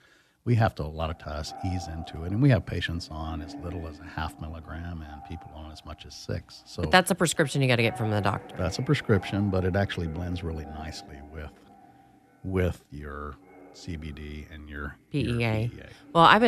we have to, a lot of times, ease into it, and we have patients on as little as a half milligram, and people on as much as six. So but that's a prescription you got to get from the doctor. That's a prescription, but it actually blends really nicely with, with your CBD and your PEA. your PEA. Well, I've